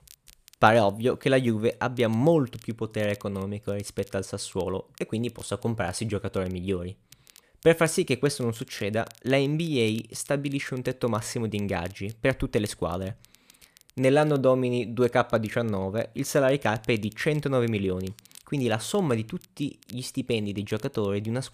pare ovvio che la Juve abbia molto più potere economico rispetto al Sassuolo e quindi possa comprarsi giocatori migliori per far sì che questo non succeda, la NBA stabilisce un tetto massimo di ingaggi per tutte le squadre. Nell'anno domini 2K19 il salary cap è di 109 milioni, quindi la somma di tutti gli stipendi dei giocatori di una